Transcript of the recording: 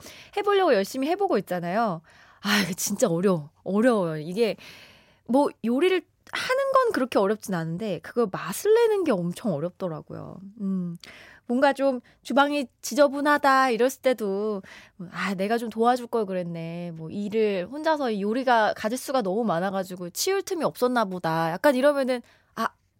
해보려고 열심히 해보고 있잖아요. 아, 이 진짜 어려워. 어려워요. 이게, 뭐, 요리를 하는 건 그렇게 어렵진 않은데, 그거 맛을 내는 게 엄청 어렵더라고요. 음, 뭔가 좀 주방이 지저분하다 이랬을 때도, 아, 내가 좀 도와줄 걸 그랬네. 뭐, 일을 혼자서 요리가 가질 수가 너무 많아가지고 치울 틈이 없었나 보다. 약간 이러면은, 아,